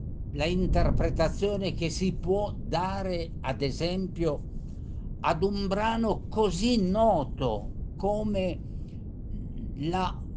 l'interpretazione che si può dare, ad esempio, ad un brano così noto come La